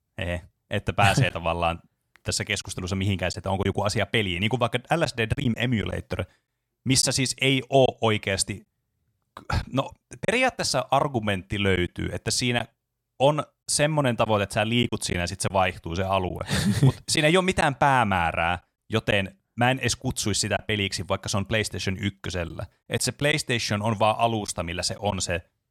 että pääsee tavallaan tässä keskustelussa mihinkään, että onko joku asia peliin. Niin kuin vaikka LSD Dream Emulator, missä siis ei ole oikeasti... No periaatteessa argumentti löytyy, että siinä on semmoinen tavoite, että sä liikut siinä ja sitten se vaihtuu se alue. Mutta siinä ei ole mitään päämäärää, joten mä en edes kutsuisi sitä peliksi, vaikka se on PlayStation 1. Että se PlayStation on vaan alusta, millä se on se